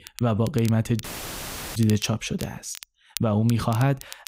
و با قیمت تجدید چاپ شده است و او میخواهد